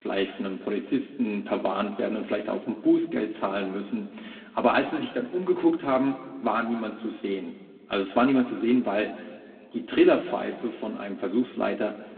gleich von einem Polizisten verwarnt werden und vielleicht auch ein Bußgeld zahlen müssen. Aber als sie sich dann umgeguckt haben, war niemand zu sehen. Also, es war niemand zu sehen, weil die Trillerpfeife von einem Versuchsleiter